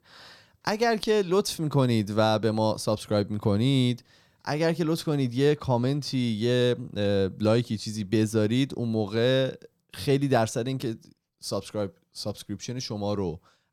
اگر که لطف میکنید و به ما سابسکرایب میکنید اگر که لطف کنید یه کامنتی یه لایکی چیزی بذارید اون موقع خیلی درصد اینکه که سابسکرایب شما رو